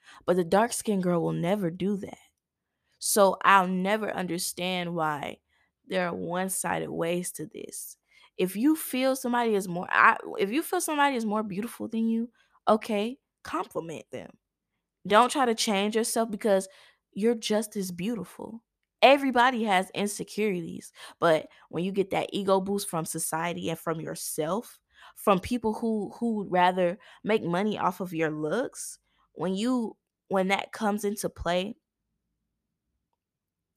but the dark-skinned girl will never do that. So I'll never understand why there are one-sided ways to this. If you feel somebody is more I, if you feel somebody is more beautiful than you, okay, compliment them. Don't try to change yourself because you're just as beautiful. Everybody has insecurities. But when you get that ego boost from society and from yourself, from people who who would rather make money off of your looks, when you, when that comes into play